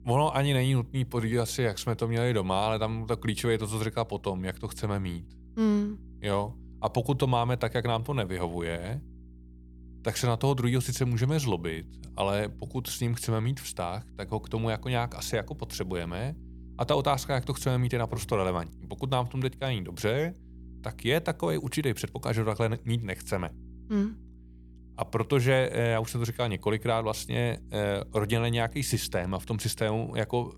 Ono ani není nutné podívat si, jak jsme to měli doma, ale tam to klíčové je to, co říká potom, jak to chceme mít. Hmm. Jo. A pokud to máme tak, jak nám to nevyhovuje, tak se na toho druhého sice můžeme zlobit, ale pokud s ním chceme mít vztah, tak ho k tomu jako nějak asi jako potřebujeme. A ta otázka, jak to chceme mít, je naprosto relevantní. Pokud nám v tom teďka není dobře, tak je takový určitý předpoklad, že takhle mít nechceme. Hmm. A protože, já už jsem to říkal několikrát, vlastně rodina nějaký systém a v tom systému jako